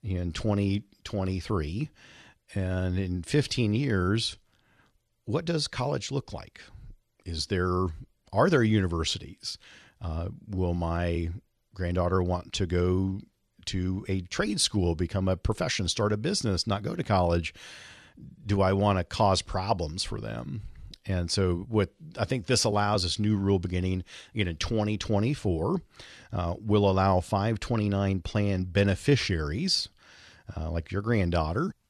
in 2023 and in 15 years what does college look like is there are there universities uh, will my granddaughter want to go to a trade school become a profession start a business not go to college do i want to cause problems for them and so, what I think this allows this new rule beginning again you know, in 2024 uh, will allow 529 plan beneficiaries, uh, like your granddaughter,